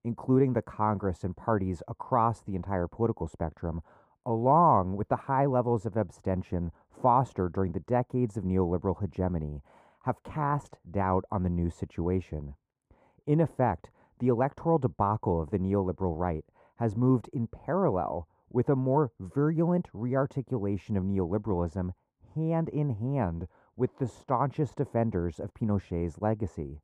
including the Congress and parties across the entire political spectrum, along with the high levels of abstention fostered during the decades of neoliberal hegemony, have cast doubt on the new situation. In effect, the electoral debacle of the neoliberal right has moved in parallel with a more virulent rearticulation of neoliberalism hand in hand with the staunchest defenders of Pinochet's legacy.